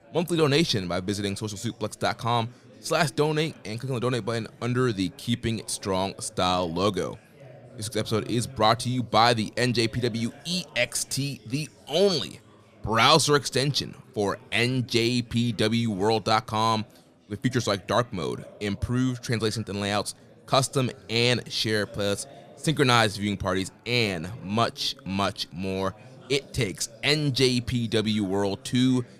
monthly donation by visiting social slash donate and clicking the donate button under the keeping it strong style logo. This episode is brought to you by the NJPW EXT, the only browser extension for njpwworld.com with features like dark mode, improved translations and layouts custom and share plus synchronized viewing parties and much much more it takes njpw world to